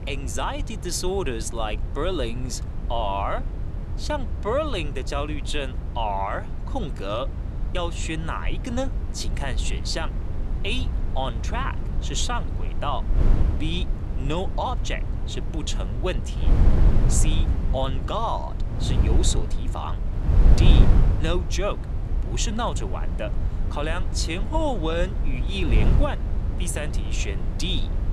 ，anxiety disorders like Berlin's are 像 Berlin 的焦虑症 are 空格要选哪一个呢？请看选项：A on track 是上轨道；B no object 是不成问题；C on guard 是有所提防；D no joke。不是闹着玩的。考量前后文语义连贯，第三题选 D